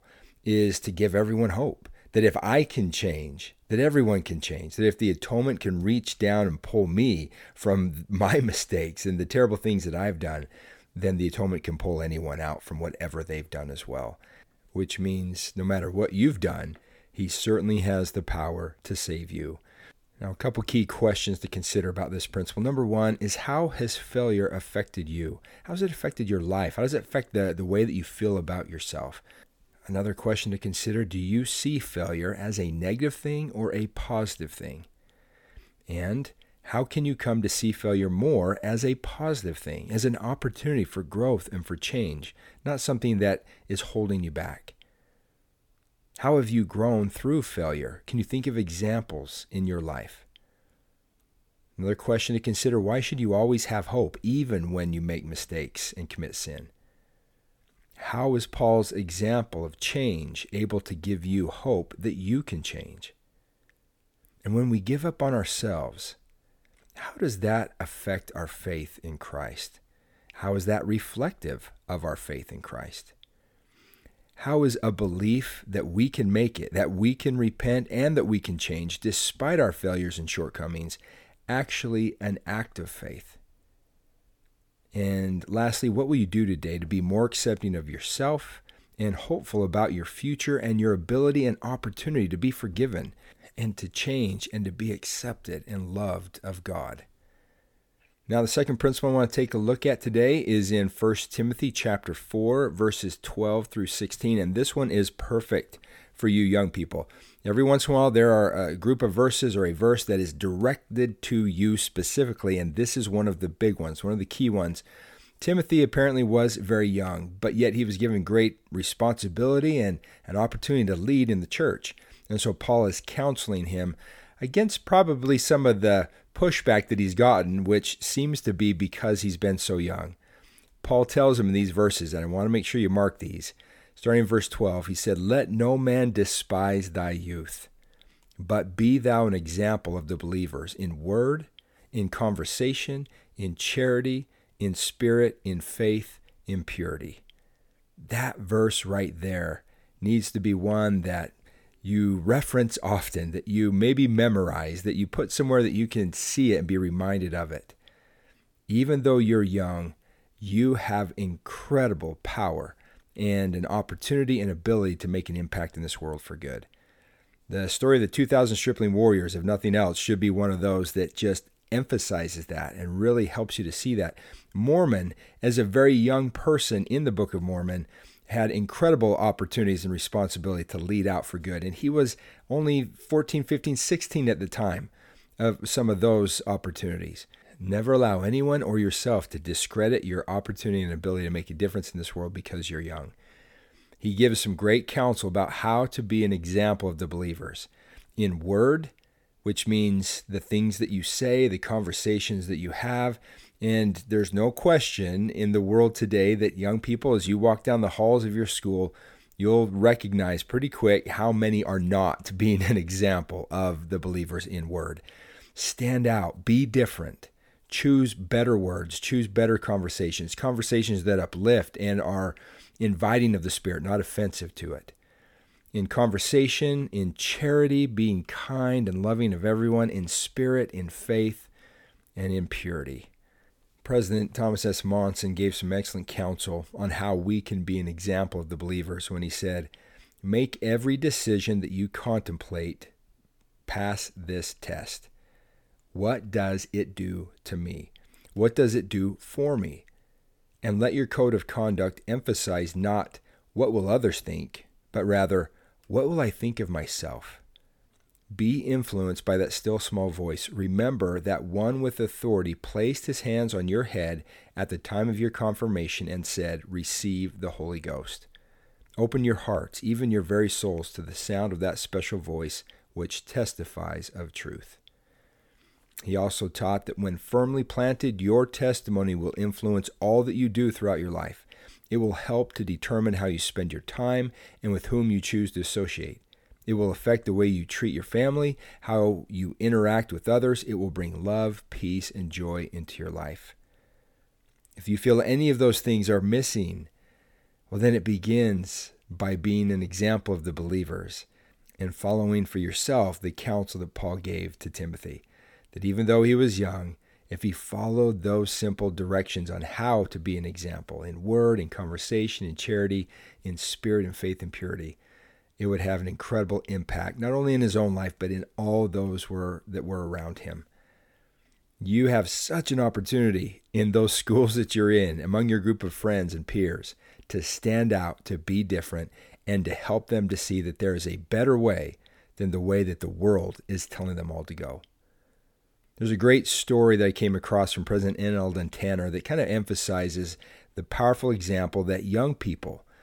is to give everyone hope that if I can change, that everyone can change, that if the atonement can reach down and pull me from my mistakes and the terrible things that I've done, then the atonement can pull anyone out from whatever they've done as well. Which means no matter what you've done, He certainly has the power to save you. Now, a couple of key questions to consider about this principle. Number one is how has failure affected you? How has it affected your life? How does it affect the, the way that you feel about yourself? Another question to consider do you see failure as a negative thing or a positive thing? And how can you come to see failure more as a positive thing, as an opportunity for growth and for change, not something that is holding you back? How have you grown through failure? Can you think of examples in your life? Another question to consider why should you always have hope, even when you make mistakes and commit sin? How is Paul's example of change able to give you hope that you can change? And when we give up on ourselves, how does that affect our faith in Christ? How is that reflective of our faith in Christ? How is a belief that we can make it, that we can repent, and that we can change despite our failures and shortcomings, actually an act of faith? And lastly, what will you do today to be more accepting of yourself and hopeful about your future and your ability and opportunity to be forgiven and to change and to be accepted and loved of God? now the second principle i want to take a look at today is in 1 timothy chapter 4 verses 12 through 16 and this one is perfect for you young people every once in a while there are a group of verses or a verse that is directed to you specifically and this is one of the big ones one of the key ones timothy apparently was very young but yet he was given great responsibility and an opportunity to lead in the church and so paul is counseling him against probably some of the Pushback that he's gotten, which seems to be because he's been so young. Paul tells him in these verses, and I want to make sure you mark these. Starting in verse 12, he said, Let no man despise thy youth, but be thou an example of the believers in word, in conversation, in charity, in spirit, in faith, in purity. That verse right there needs to be one that. You reference often, that you maybe memorize, that you put somewhere that you can see it and be reminded of it. Even though you're young, you have incredible power and an opportunity and ability to make an impact in this world for good. The story of the 2,000 stripling warriors, if nothing else, should be one of those that just emphasizes that and really helps you to see that. Mormon, as a very young person in the Book of Mormon, Had incredible opportunities and responsibility to lead out for good. And he was only 14, 15, 16 at the time of some of those opportunities. Never allow anyone or yourself to discredit your opportunity and ability to make a difference in this world because you're young. He gives some great counsel about how to be an example of the believers in word, which means the things that you say, the conversations that you have. And there's no question in the world today that young people, as you walk down the halls of your school, you'll recognize pretty quick how many are not being an example of the believers in word. Stand out, be different, choose better words, choose better conversations, conversations that uplift and are inviting of the spirit, not offensive to it. In conversation, in charity, being kind and loving of everyone, in spirit, in faith, and in purity. President Thomas S. Monson gave some excellent counsel on how we can be an example of the believers when he said, Make every decision that you contemplate pass this test. What does it do to me? What does it do for me? And let your code of conduct emphasize not what will others think, but rather what will I think of myself? Be influenced by that still small voice. Remember that one with authority placed his hands on your head at the time of your confirmation and said, Receive the Holy Ghost. Open your hearts, even your very souls, to the sound of that special voice which testifies of truth. He also taught that when firmly planted, your testimony will influence all that you do throughout your life. It will help to determine how you spend your time and with whom you choose to associate. It will affect the way you treat your family, how you interact with others. It will bring love, peace, and joy into your life. If you feel any of those things are missing, well then it begins by being an example of the believers and following for yourself the counsel that Paul gave to Timothy that even though he was young, if he followed those simple directions on how to be an example in word, in conversation, in charity, in spirit, in faith and purity, it would have an incredible impact, not only in his own life, but in all those are, that were around him. You have such an opportunity in those schools that you're in, among your group of friends and peers, to stand out, to be different, and to help them to see that there is a better way than the way that the world is telling them all to go. There's a great story that I came across from President Enaldon Tanner that kind of emphasizes the powerful example that young people.